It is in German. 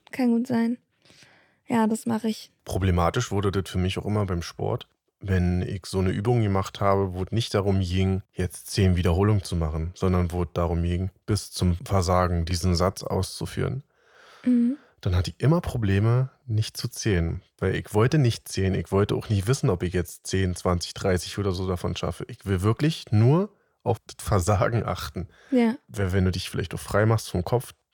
Kann gut sein. Ja, das mache ich. Problematisch wurde das für mich auch immer beim Sport. Wenn ich so eine Übung gemacht habe, wo es nicht darum ging, jetzt zehn Wiederholungen zu machen, sondern wo es darum ging, bis zum Versagen diesen Satz auszuführen, mhm. dann hatte ich immer Probleme, nicht zu zählen. Weil ich wollte nicht zählen, ich wollte auch nicht wissen, ob ich jetzt 10, 20, 30 oder so davon schaffe. Ich will wirklich nur auf das Versagen achten. Ja. Wenn du dich vielleicht auch frei machst vom Kopf